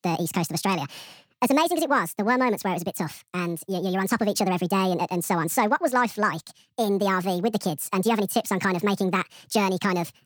the east coast of Australia. As amazing as it was, there were moments where it was a bit tough. And you, you're on top of each other every day, and, and so on. So, what was life like in the RV with the kids? And do you have any tips on kind of making that journey kind of